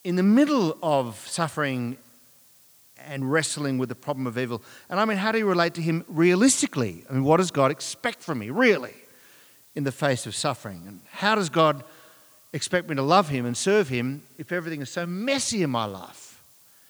in the middle of suffering and wrestling with the problem of evil? And I mean, how do you relate to him realistically? I mean, what does God expect from me, really? in the face of suffering and how does god expect me to love him and serve him if everything is so messy in my life